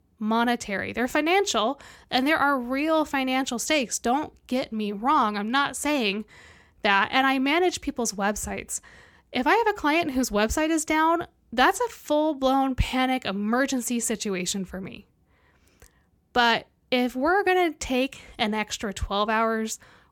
monetary they're financial and there are real financial stakes don't get me wrong i'm not saying that and i manage people's websites if I have a client whose website is down, that's a full-blown panic emergency situation for me. But if we're going to take an extra 12 hours